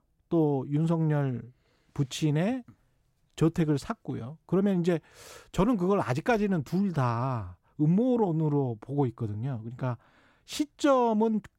또 윤석열 부친의 저택을 샀고요. 그러면 이제 저는 그걸 아직까지는 둘다 음모론으로 보고 있거든요. 그러니까 시점은